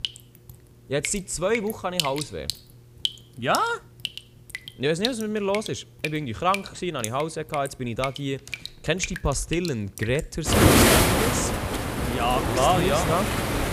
Jetzt seit zwei Wochen in ich hausweh. Ja? Ich weiß nicht, was mit mir los ist. Ich bin irgendwie krank gesehen habe ich Haus jetzt bin ich da die. Kennst du die Pastillen? Gretters Pastilles? Ja, Pastilles klar, ja. Da.